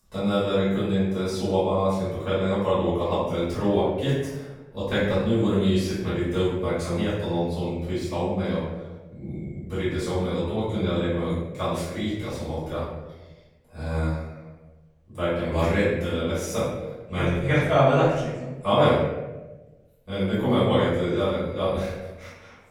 eller kunde inte sova sent på kvällen. Jag bara låg och hade det tråkigt. Och tänkte att nu vore det mysigt med lite uppmärksamhet och någon som pysslar om mig och brydde sig om mig. Och då kunde jag lägga mig och gallskrika som att jag eh, verkligen var rädd eller ledsen. Men, helt, helt överlagt liksom? Ja, ja. Det kommer jag ihåg. Att det, jag, jag,